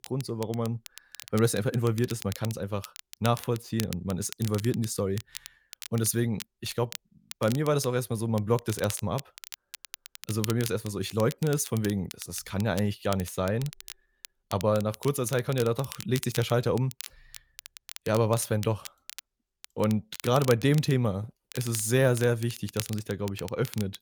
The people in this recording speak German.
Grund, so warum man beim Wrestling einfach involviert ist. Man kann es einfach nachvollziehen und man ist involviert in die Story. Und deswegen, ich glaube, bei mir war das auch erstmal so, man blockt das erstmal ab. Also bei mir ist es erstmal so, ich leugne es, von wegen, das, das kann ja eigentlich gar nicht sein. Aber nach kurzer Zeit kann ja da doch, legt sich der Schalter um. Ja, aber was, wenn doch? Und gerade bei dem Thema ist es sehr, sehr wichtig, dass man sich da, glaube ich, auch öffnet